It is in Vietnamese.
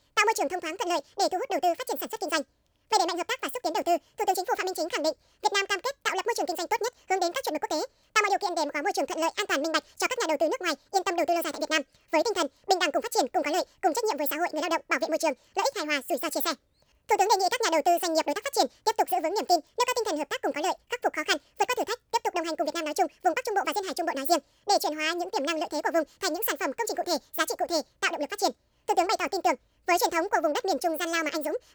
tạo môi trường thông thoáng thuận lợi để thu hút đầu tư phát triển sản xuất kinh doanh. Về đẩy mạnh hợp tác và xúc tiến đầu tư, Thủ tướng Chính phủ Phạm Minh Chính khẳng định, Việt Nam cam kết tạo lập môi trường kinh doanh tốt nhất hướng đến các chuẩn mực quốc tế, tạo mọi điều kiện để một môi trường thuận lợi, an toàn, minh bạch cho các nhà đầu tư nước ngoài yên tâm đầu tư lâu dài tại Việt Nam. Với tinh thần bình đẳng cùng phát triển, cùng có lợi, cùng trách nhiệm với xã hội, người lao động, bảo vệ môi trường, lợi ích hài hòa rủi ro chia sẻ. Thủ tướng đề nghị các nhà đầu tư, doanh nghiệp đối tác phát triển tiếp tục giữ vững niềm tin, nêu cao tinh thần hợp tác cùng có lợi, khắc phục khó khăn, vượt qua thử thách tiếp tục đồng hành cùng Việt Nam nói chung, vùng Bắc Trung Bộ và Duyên Hải Trung Bộ nói riêng, để chuyển hóa những tiềm năng lợi thế của vùng thành những sản phẩm công trình cụ thể, giá trị cụ thể, tạo động lực phát triển. Thủ tướng bày tỏ tin tưởng, với truyền thống của vùng đất miền Trung gian lao mà anh dũng,